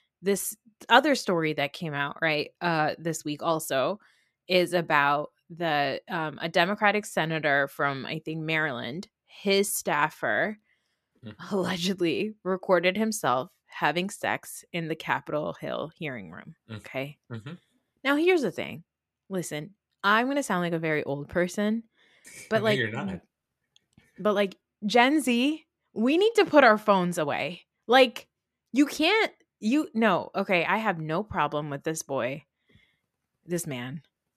this other story that came out, right? Uh this week also is about the um a democratic senator from I think Maryland. His staffer mm-hmm. allegedly recorded himself having sex in the Capitol Hill hearing room, mm-hmm. okay? Mm-hmm. Now here's the thing. Listen, I'm going to sound like a very old person, but I like But like Gen Z, we need to put our phones away. Like you can't you no okay. I have no problem with this boy, this man